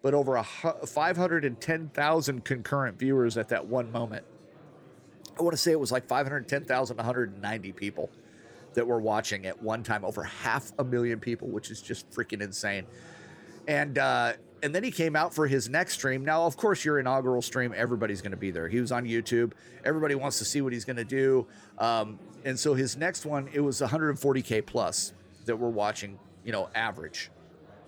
but over a 510,000 concurrent viewers at that one moment. I want to say it was like 510,190 people that were watching at one time, over half a million people, which is just freaking insane. And, uh, and then he came out for his next stream. Now, of course, your inaugural stream, everybody's going to be there. He was on YouTube. Everybody wants to see what he's going to do. Um, and so his next one, it was 140K plus that we're watching, you know, average